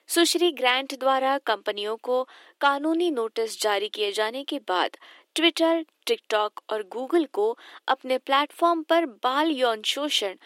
सुश्री grant द्वारा कंपनियों को कानूनी नोटिस जारी किए जाने के बाद ट्विटर टिकटॉक और गूगल को अपने प्लेटफॉर्म पर बाल यौन शोषण